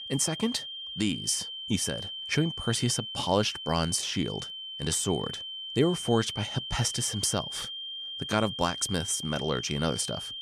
And second, these, he said, showing Perseus a polished bronze shield and a sword. They were forged by Hephaestus himself, the god of blacksmiths, metallurgy, and other stuff.